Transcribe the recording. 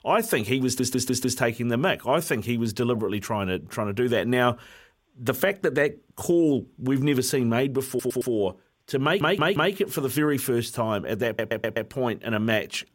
I think he was taking the mic. I think he was deliberately trying to trying to do that. Now, the fact that that call we've never seen made before to make it for the very first time at that point in a match.